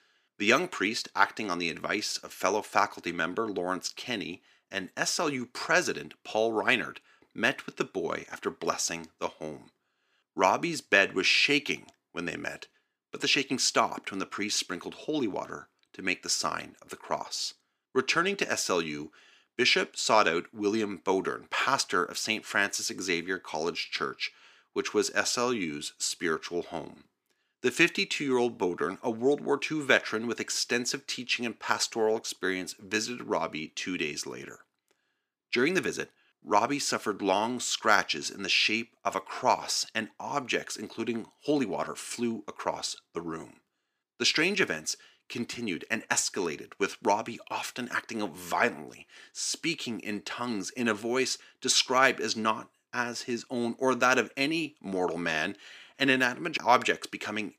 The young priest, acting on the advice of fellow faculty member Lawrence Kenny and SLU president Paul Reinhardt, Met with the boy after blessing the home. Robbie's bed was shaking when they met, but the shaking stopped when the priest sprinkled holy water to make the sign of the cross. Returning to SLU, Bishop sought out William Bodern, pastor of St. Francis Xavier College Church, which was SLU's spiritual home. The 52 year old Bodern, a World War II veteran with extensive teaching and pastoral experience, visited Robbie two days later. During the visit, Robbie suffered long scratches in the shape of a cross and objects including holy water flew across the room. The strange events continued and escalated with Robbie often acting out violently, speaking in tongues in a voice described as not as his own or that of any mortal man and inanimate objects becoming